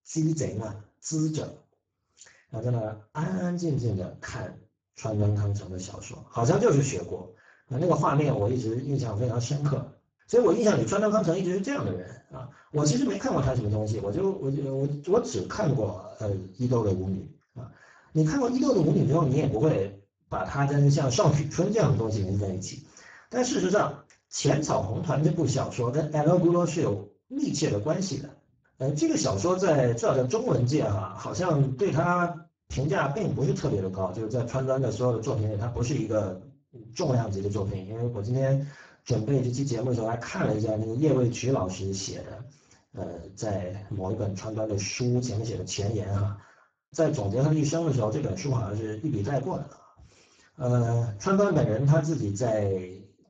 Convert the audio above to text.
机整啊，姿整，然后在那。安安静静的看川端康成的小说，好像就是学过啊、呃，那个画面我一直印象非常深刻，所以我印象里川端康成一直是这样的人啊。我其实没看过他什么东西，我就我就我我只看过呃伊豆的舞女啊。你看过伊豆的舞女之后，你也不会把她跟像少女春这样的东西联系在一起。但事实上，《浅草红团》这部小说跟《艾罗古罗》是有密切的关系的。呃，这个小说在至少在中文界哈，好像对他。评价并不是特别的高，就是在川端的所有的作品里，它不是一个重量级的作品。因为我今天准备这期节目的时候，还看了一下那个叶卫渠老师写的，呃，在某一本川端的书前面写的前言哈，在总结他的一生的时候，这本书好像是一笔带过的啊。呃，川端本人他自己在